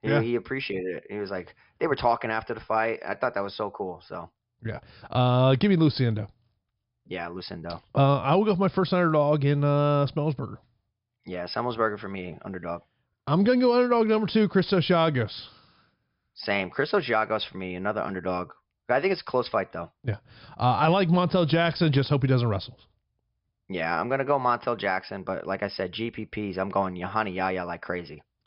he yeah. he appreciated it he was like they were talking after the fight i thought that was so cool so yeah uh give me lucindo yeah lucindo uh i will go with my first underdog in uh smellsburger yeah smellsburger for me underdog i'm going to go underdog number 2 christos Chagos. same christos jagus for me another underdog I think it's a close fight, though. Yeah. Uh, I like Montel Jackson. Just hope he doesn't wrestle. Yeah, I'm going to go Montel Jackson. But like I said, GPPs, I'm going Yohani Yaya like crazy.